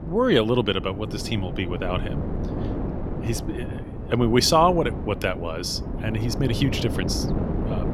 worry a little bit about what this team will be without him he's i mean we saw what it, what that was and he's made a huge difference uh,